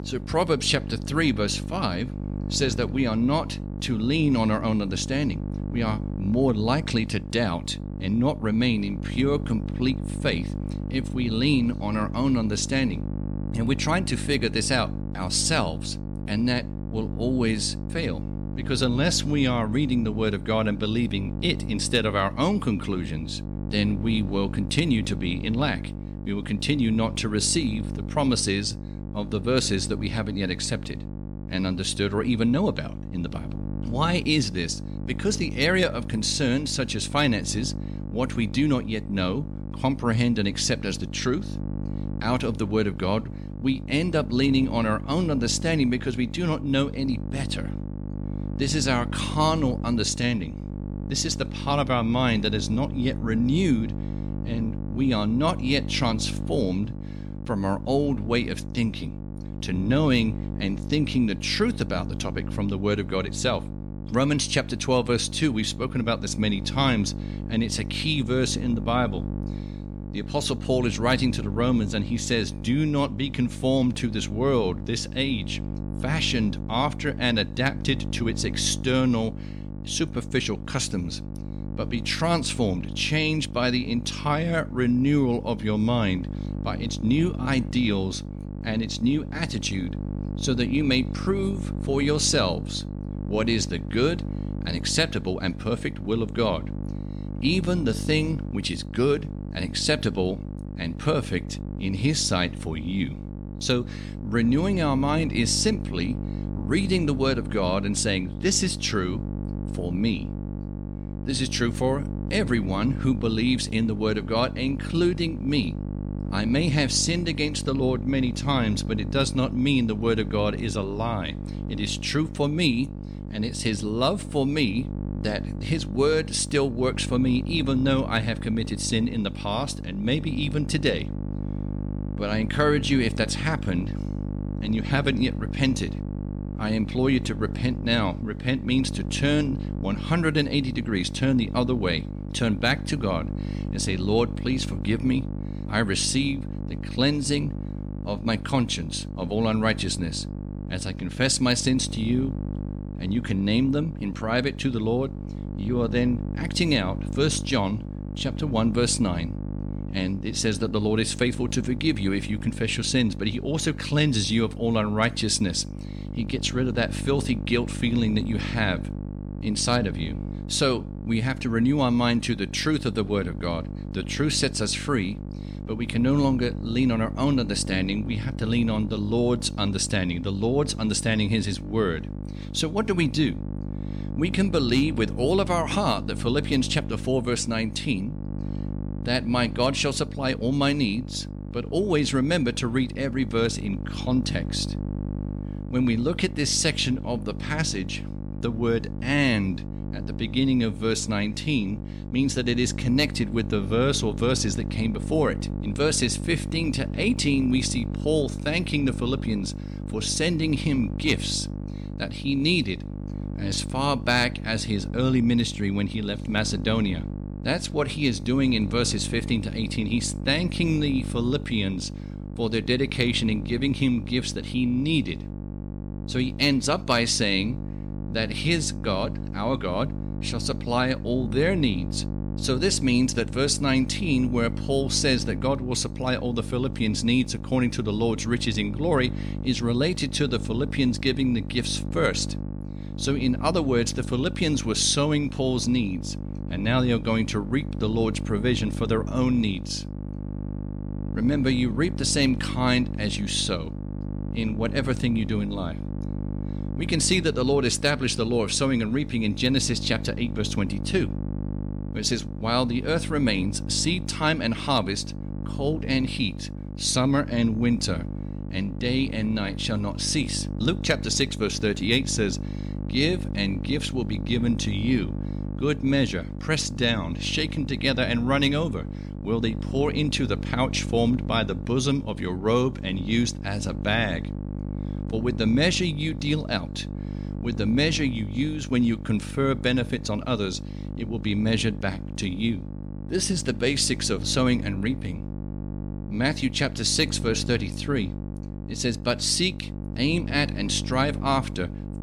So Proverbs chapter 3 verse 5 says that we are not to lean on our own understanding. We are more likely to doubt and not remain in pure complete faith if we lean on our own understanding. And we're trying to figure this out ourselves and that will always fail because unless we are reading the word of God and believing it instead of our own conclusions, then we will continue to be in lack. We will continue not to receive the promises of the verses that we haven't yet accepted and understood or even know about in the Bible. Why is this? Because the area of concern, such as finances, what we do not yet know, comprehend, and accept as the truth out of the Word of God, we end up leaning on our own understanding because we do not know any better. This is our carnal understanding. This is the part of our mind that is not yet renewed and we are not yet transformed. From our old way of thinking, to knowing and thinking the truth about the topic from the Word of God itself. Romans chapter 12, verse 2, we've spoken about this many times, and it's a key verse in the Bible. The Apostle Paul is writing to the Romans, and he says, Do not be conformed to this world, this age, fashioned after and adapted to its external, superficial customs. But be transformed, changed by the entire renewal of your mind, by its new ideals and its new attitude, so that you may prove for yourselves what is the good and acceptable and perfect will of God, even the thing which is good and acceptable and perfect in His sight for you. So, renewing our mind is simply reading the Word of God and saying, This is true for me. This is true for everyone who believes in the Word of God, including me. I may have sinned against the Lord many times, but it does not mean the Word of God is a lie. It is true for me, and it's His love for me that His Word still works for me, even though I have committed sin in the past and maybe even today. But I encourage you, if that's happened and you haven't yet repented, I implore you to repent now. Repent means to turn 180 degrees, turn the other way, turn back to God and say, "Lord, please forgive me." I receive the cleansing of my conscience of all unrighteousness as I confess my sins to you and you can name them in private to the Lord. You are then acting out 1 John chapter 1 verse 9. And it says that the Lord is faithful to forgive you if you confess your sins, but he also cleanses you of all unrighteousness. He gets rid of that filthy guilt feeling that you have inside of you. So we have to renew our mind to the truth of the word of God. The truth sets us free, but we can no longer lean on our own understanding. We have to lean on the Lord's understanding. The Lord's understanding is his word. So what do we do? We can believe with all of our heart that Philippians chapter four, verse 19. That my God shall supply all my needs, but always remember to read every verse in context. When we look at this section of the passage, the word and at the beginning of verse 19 means that it is connected with the verse or verses that came before it. In verses 15 to 18, we see Paul thanking the Philippians for sending him gifts that he needed as far back as his early ministry when he left Macedonia. That's what he is doing in verses 15 to 18. He's thanking the Philippians for their dedication in giving him gifts that he needed. So he ends up by saying that his God, our God, shall supply all their needs. So this means that verse 19, where Paul says that God will supply all the Philippians' needs according to the Lord's riches in glory, is related to the Philippians giving the gifts first. So in other words, the Philippians were sowing Paul's needs. And now they're going to reap the Lord's provision for their own needs. Remember, you reap the same kind as you sow in whatever thing you do in life. We can see that the Lord established the law of sowing and reaping in Genesis chapter 8, verse 22, where it says, While the earth remains, seed time and harvest, cold and heat, summer and winter, and day and night shall not cease. Luke chapter 6, verse 38 says, Give and gifts will be given to you good measure pressed down shaken together and running over will they pour into the pouch formed by the bosom of your robe and used as a bag for with the measure you deal out with the measure you use when you confer benefits on others it will be measured back to you. this is the basics of sowing and reaping matthew chapter six verse thirty three it says but seek aim at and strive after.